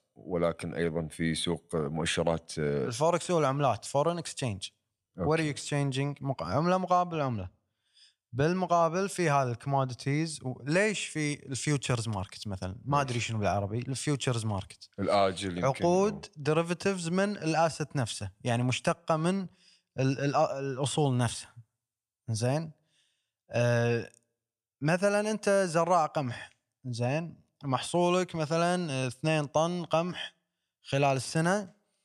ولكن أيضاً في سوق مؤشرات الفوركس هو العملات فورن اكستشينج وري exchanging؟ عملة مقابل عملة. بالمقابل فيها ليش في هذا الكوموديتيز وليش في الفيوتشرز ماركت مثلاً؟ ما أدري شنو بالعربي، الفيوتشرز ماركت الآجل عقود ديريفيتيفز و... من الأسيت نفسه، يعني مشتقة من الاصول نفسها زين آه مثلا انت زراع قمح زين محصولك مثلا اثنين طن قمح خلال السنه